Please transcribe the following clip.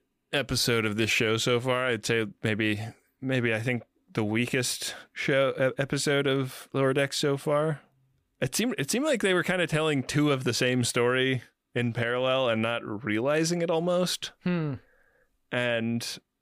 episode of this show so far. I'd say maybe, maybe I think the weakest show episode of Lower Dex so far. It seemed, it seemed like they were kind of telling two of the same story in parallel and not realizing it almost. Hmm. And